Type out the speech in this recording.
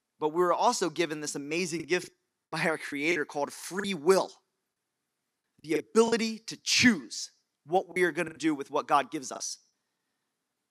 But we were also given this amazing gift by our Creator, called free will—the ability to choose what we are going to do with what God gives us.